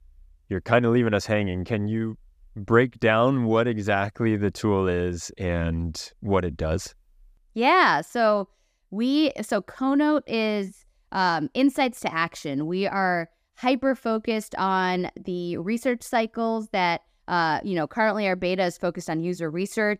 you're kind of leaving us hanging can you break down what exactly the tool is and what it does. yeah so we so conote is um, insights to action we are hyper focused on the research cycles that. Uh, you know, currently our beta is focused on user